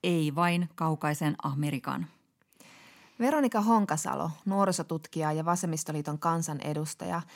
ei vain kaukaisen Amerikan. Veronika Honkasalo, nuorisotutkija ja vasemmistoliiton kansanedustaja.